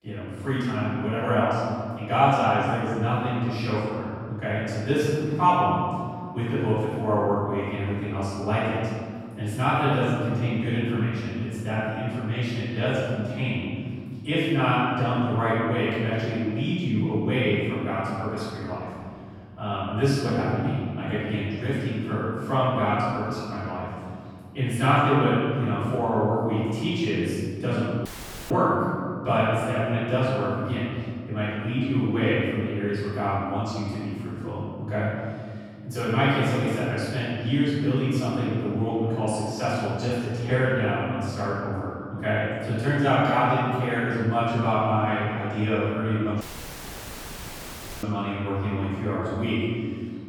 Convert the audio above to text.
you know, free time and whatever else—in God's eyes, there is nothing to show for it. Okay, and so this is the problem with the book, the four-hour workweek, and everything else like it. And it's not that it doesn't contain good information; it's that the information it does contain, if not done the right way, could actually lead you away from God's purpose for your life. Um, and this is what happened to me. Like, I began drifting for from God's purpose for my life. And it's not that what, you know, four hour work week teaches doesn't work, but it's that when it does work, again, it might lead you away from the areas where God wants you to be fruitful. Okay. And so in my case, like I said, I spent years building something that the world would call successful just to tear it down and start over. Okay. And so it turns out God didn't care as much about my idea of earning a bunch of money and working only a few hours a week,